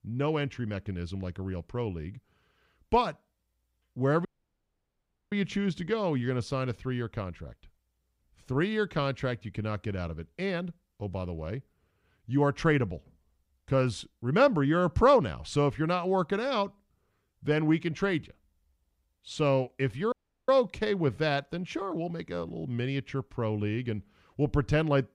No entry mechanism like a real pro league. But wherever you choose to go, you're gonna sign a three-year contract. Three-year contract, you cannot get out of it. And, oh, by the way, you are tradable. Cause remember, you're a pro now. So if you're not working out, then we can trade you. So if you're okay with that, then sure we'll make a little miniature pro league and we'll pretend